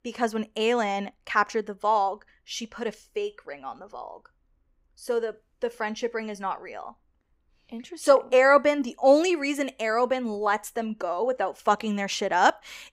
because when aelin captured the Vogue, she put a fake ring on the Vogue. so the, the friendship ring is not real interesting so Erobin, the only reason Aerobin lets them go without fucking their shit up